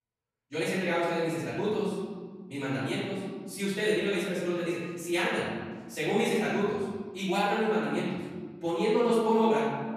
yo les he entregado a ustedes mis estatutos, mis mandamientos. Si ustedes, mire lo que dice el versículo 3, dice, si andan según mis estatutos y guardan mis mandamientos, poniéndolos por obra,